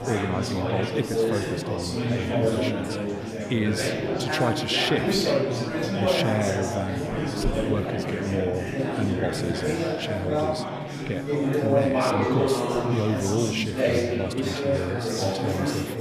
organizing involves if it's focused on paying conditions is to try to shift the share of value so that workers get more and bosses and shareholders get less. And of course, the overall shift over the last 20 years in terms of